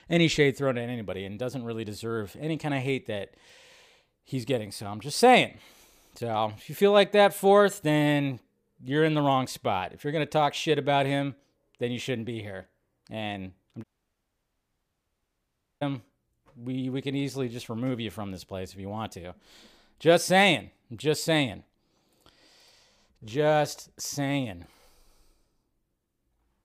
any shade thrown at anybody and doesn't really deserve any kind of hate that he's getting. So I'm just saying. So if you feel like that fourth, then you're in the wrong spot. If you're gonna talk shit about him, then you shouldn't be here. And. I'm him, we we can easily just remove you from this place if you want to. Just saying, just saying, just saying.